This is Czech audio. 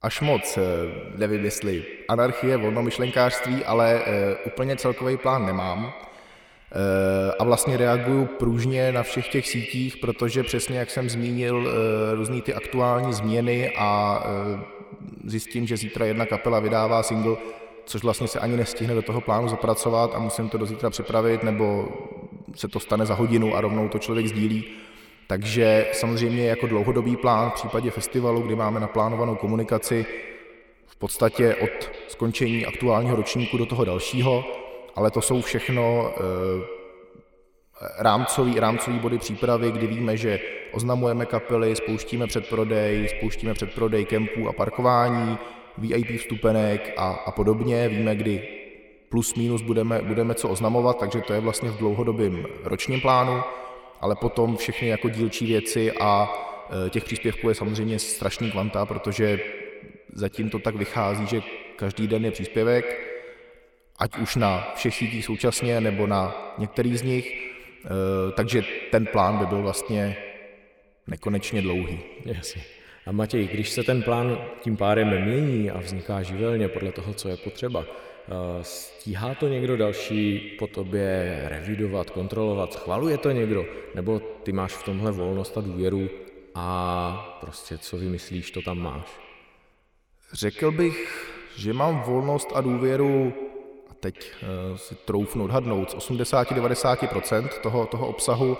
až moc, nevím jestli anarchie, volno myšlenkářství, ale úplně celkový plán nemám a vlastně reaguju průžně na všech těch sítích, protože přesně jak jsem zmínil různé ty aktuální změny a zjistím, že zítra jedna kapela vydává single, což vlastně se ani nestihne do toho plánu zapracovat a musím to do zítra připravit nebo se to stane za hodinu a rovnou to člověk sdílí, takže samozřejmě jako dlouhodobý plán v případě festivalu, kdy máme naplánovanou komunikaci v podstatě od skončení aktuálního ročníku do toho dalšího, ale to jsou všechno e, rámcový, rámcový body přípravy, kdy víme, že oznamujeme kapely, spouštíme předprodej, spouštíme předprodej kempů a parkování, VIP vstupenek a, a podobně. Víme, kdy plus minus budeme, budeme co oznamovat, takže to je vlastně v dlouhodobém ročním plánu ale potom všechny jako dílčí věci a e, těch příspěvků je samozřejmě strašný kvanta, protože zatím to tak vychází, že každý den je příspěvek, ať už na všech sítích současně, nebo na některý z nich, e, takže ten plán by byl vlastně nekonečně dlouhý. Jasně. A Matěj, když se ten plán tím párem mění a vzniká živelně podle toho, co je potřeba, stíhá to někdo další po tobě revidovat, kontrolovat, schvaluje to někdo? Nebo ty máš v tomhle volnost a důvěru a prostě co vymyslíš, to tam máš? Řekl bych, že mám volnost a důvěru a teď uh, si troufnu odhadnout z 80-90% toho, toho obsahu,